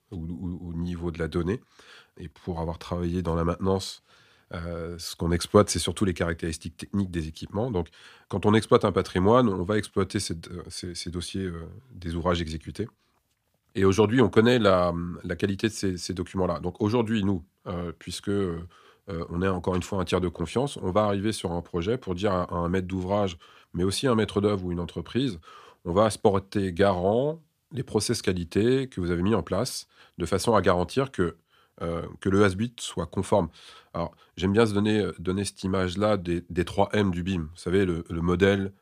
ou au niveau de la donnée. Et pour avoir travaillé dans la maintenance, euh, ce qu'on exploite, c'est surtout les caractéristiques techniques des équipements. Donc, quand on exploite un patrimoine, on va exploiter ces, ces, ces dossiers euh, des ouvrages exécutés. Et aujourd'hui, on connaît la, la qualité de ces, ces documents-là. Donc aujourd'hui, nous, euh, puisque euh, on est encore une fois un tiers de confiance, on va arriver sur un projet pour dire à un, un maître d'ouvrage, mais aussi un maître d'œuvre ou une entreprise, on va porter garant les process qualité que vous avez mis en place de façon à garantir que euh, que le as-built soit conforme. Alors, j'aime bien se donner donner cette image-là des des trois M du BIM, vous savez le le modèle,